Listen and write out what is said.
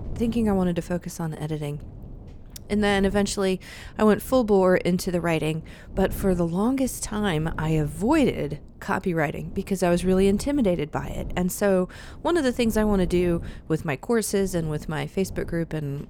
thinking I wanted to focus on editing. And then eventually I went full bore into the writing, but for the longest time I avoided. Copywriting because I was really intimidated by it. And so, one of the things I want to do with my courses and with my Facebook group and